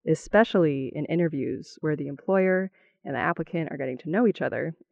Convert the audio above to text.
especially in interviews where the employer and the applicant are getting to know each other